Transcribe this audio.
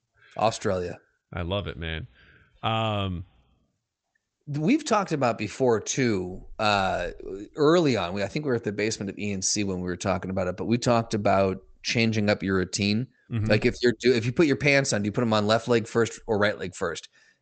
Australia. I love it, man. Um, we've talked about before too, uh, early on. We, I think we were at the basement of ENC when we were talking about it, but we talked about changing up your routine mm-hmm. like if you're do if you put your pants on do you put them on left leg first or right leg first